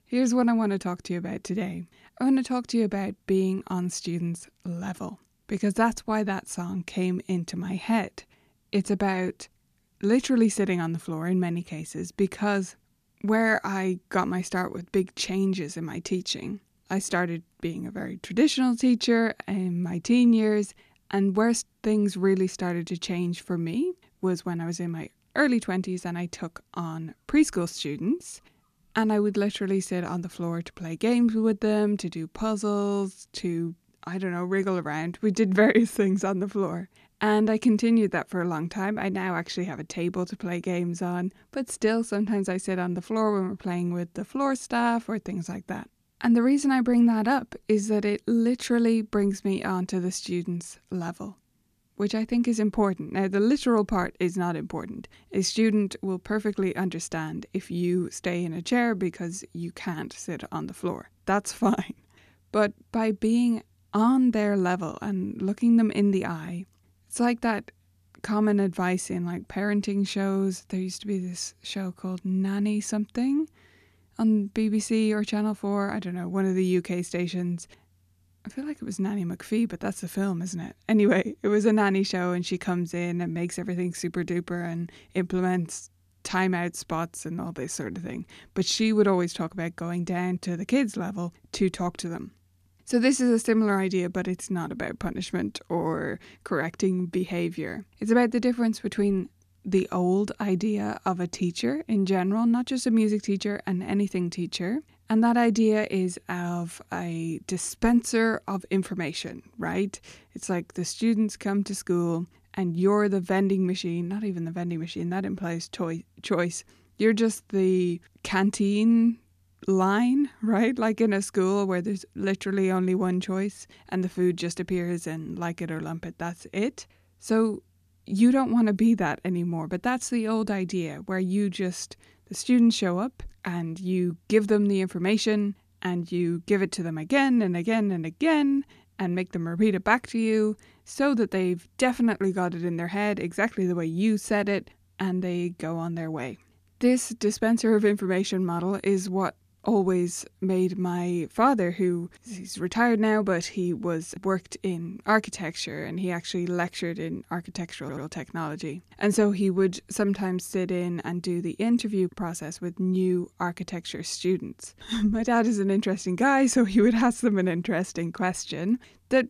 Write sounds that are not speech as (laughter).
here's what I want to talk to you about today. I want to talk to you about being on students' level. Because that's why that song came into my head. It's about literally sitting on the floor in many cases, because where I got my start with big changes in my teaching, I started being a very traditional teacher in my teen years. And where things really started to change for me was when I was in my early 20s and I took on preschool students. And I would literally sit on the floor to play games with them, to do puzzles, to I don't know, wriggle around. We did various things on the floor. And I continued that for a long time. I now actually have a table to play games on, but still sometimes I sit on the floor when we're playing with the floor staff or things like that. And the reason I bring that up is that it literally brings me onto the student's level, which I think is important. Now, the literal part is not important. A student will perfectly understand if you stay in a chair because you can't sit on the floor. That's fine. But by being on their level and looking them in the eye, it's like that common advice in like parenting shows. There used to be this show called Nanny Something on BBC or Channel Four. I don't know one of the UK stations. I feel like it was Nanny McPhee, but that's a film, isn't it? Anyway, it was a nanny show, and she comes in and makes everything super duper and implements timeout spots and all this sort of thing. But she would always talk about going down to the kids' level to talk to them. So, this is a similar idea, but it's not about punishment or correcting behavior. It's about the difference between the old idea of a teacher in general, not just a music teacher and anything teacher. And that idea is of a dispenser of information, right? It's like the students come to school and you're the vending machine, not even the vending machine, that implies to- choice. You're just the canteen. Line, right? Like in a school where there's literally only one choice and the food just appears and like it or lump it, that's it. So you don't want to be that anymore, but that's the old idea where you just, the students show up and you give them the information and you give it to them again and again and again and make them repeat it back to you so that they've definitely got it in their head exactly the way you said it and they go on their way. This dispenser of information model is what Always made my father, who he's retired now, but he was worked in architecture and he actually lectured in architectural technology. And so he would sometimes sit in and do the interview process with new architecture students. (laughs) my dad is an interesting guy, so he would ask them an interesting question that